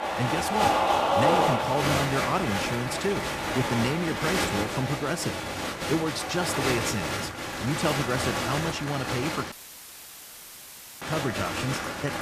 And guess what? Now you can call them on your auto insurance too with the Name Your Price tool from Progressive. It works just the way it sounds. You tell Progressive how much you want to pay for car you coverage options that